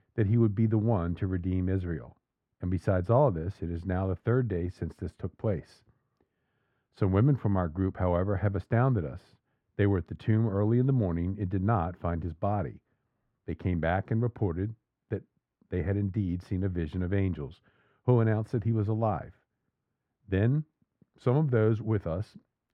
that he would be the one to redeem Israel, and besides all of this, it is now the third day since this took place. Some women from our group, however, have astounded us. They were at the tomb early in the morning and did not find his body. They came back and reported they had indeed seen a vision of angels who announced that he was alive then some of those with us